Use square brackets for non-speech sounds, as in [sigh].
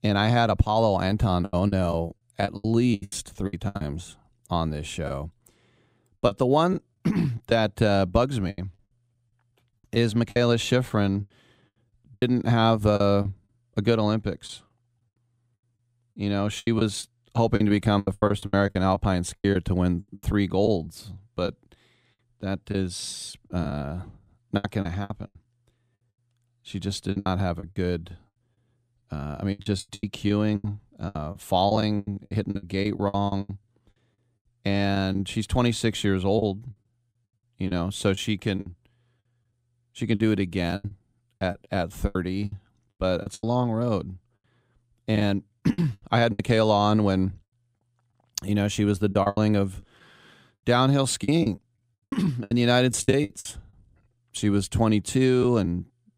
And I had Apollo Anton Ono at least three times on this show, but the one [clears throat] that uh, bugs me is Michaela Schifrin. Didn't have a, a good Olympics, you know. She was hoping to become the first American alpine skier to win three golds, but that is uh, not going to happen. She just did not have a good. Uh, I mean, just DQing, uh, falling, hitting the gate wrong, and she's twenty six years old. You know, so she can she can do it again. At, at 30, but it's a long road. And [clears throat] I had michael on when, you know, she was the darling of downhill skiing [clears throat] in the United States. She was 22 and